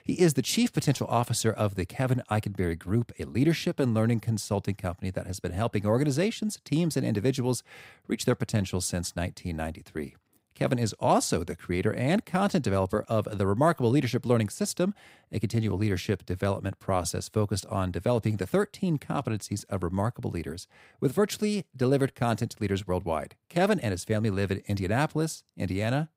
He is the chief potential officer of the Kevin Eikenberry Group, a leadership and learning consulting company that has been helping organizations, teams, and individuals reach their potential since 1993. Kevin is also the creator and content developer of the Remarkable Leadership Learning System, a continual leadership development process focused on developing the 13 competencies of remarkable leaders with virtually delivered content to leaders worldwide. Kevin and his family live in Indianapolis, Indiana.